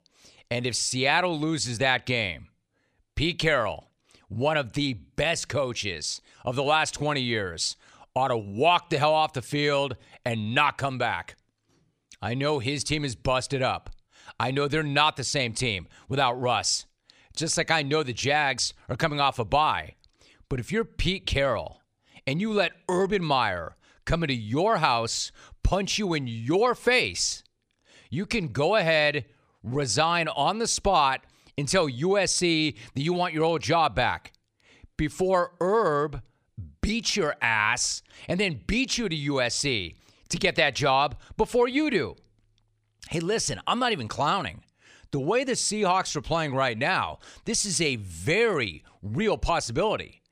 And if Seattle loses that game, Pete Carroll one of the best coaches of the last 20 years ought to walk the hell off the field and not come back i know his team is busted up i know they're not the same team without russ just like i know the jags are coming off a bye but if you're pete carroll and you let urban meyer come into your house punch you in your face you can go ahead resign on the spot until USC, that you want your old job back, before Herb beats your ass and then beats you to USC to get that job before you do. Hey, listen, I'm not even clowning. The way the Seahawks are playing right now, this is a very real possibility.